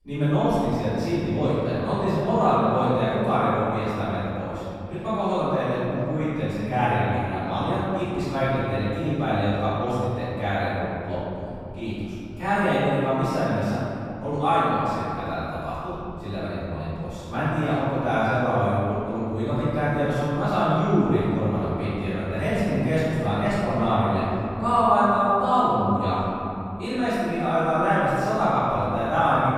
niin me noustiin sieltä silti voittajina. Me oltiin se moraalinen voittaja, kukaan ei voi viestää meiltä pois. Nyt mä kohotan teille mun kuvitteellisen kääriän vihreän maljan. Kippis kaikille teille kilipäille, jotka ostitte kääriäkurkut loppuun. Kiitos. Kääriä ei kuitenkaan missään nimessä ollut ainoa asia, mikä täällä tapahtui sillä välin, kun mä olin poissa. Mä en tiedä, onko tää seuraava juttu ollut kuinka pitkään tiedossa, mutta mä sain juuri korvanappin tiedon, että Helsingin keskustaan Esplanadille kaavaillaan palmuja. Ilmeisesti niitä ajotaan lähimmästä sata kappaletta, ja tämä ainakin